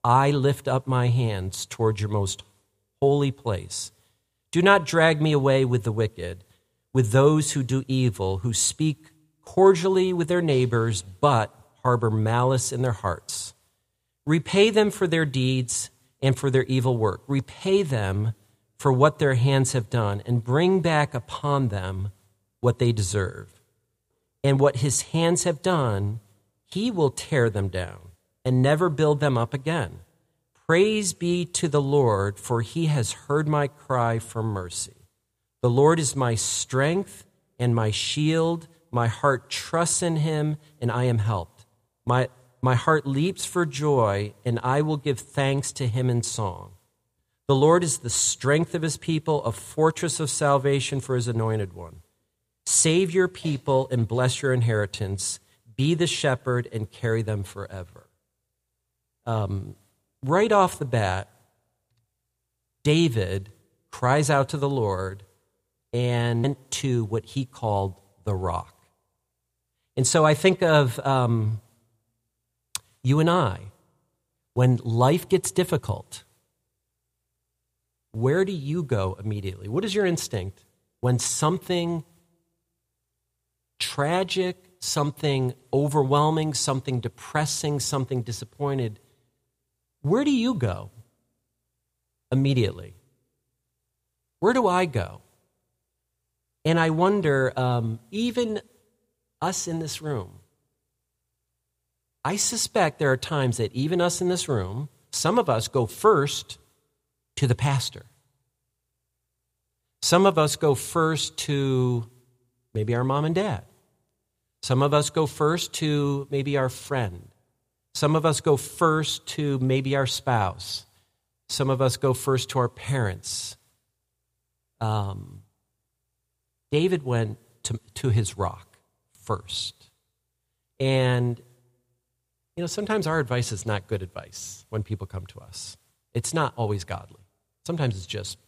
I lift up my hands towards your most holy place. Do not drag me away with the wicked, with those who do evil, who speak cordially with their neighbors but harbor malice in their hearts. Repay them for their deeds and for their evil work. Repay them for what their hands have done and bring back upon them what they deserve. And what his hands have done. He will tear them down and never build them up again. Praise be to the Lord, for he has heard my cry for mercy. The Lord is my strength and my shield. My heart trusts in him, and I am helped. My, my heart leaps for joy, and I will give thanks to him in song. The Lord is the strength of his people, a fortress of salvation for his anointed one. Save your people and bless your inheritance be the shepherd and carry them forever um, right off the bat david cries out to the lord and went to what he called the rock and so i think of um, you and i when life gets difficult where do you go immediately what is your instinct when something tragic Something overwhelming, something depressing, something disappointed. Where do you go immediately? Where do I go? And I wonder um, even us in this room, I suspect there are times that even us in this room, some of us go first to the pastor, some of us go first to maybe our mom and dad. Some of us go first to maybe our friend. Some of us go first to maybe our spouse. Some of us go first to our parents. Um, David went to, to his rock first. And, you know, sometimes our advice is not good advice when people come to us, it's not always godly. Sometimes it's just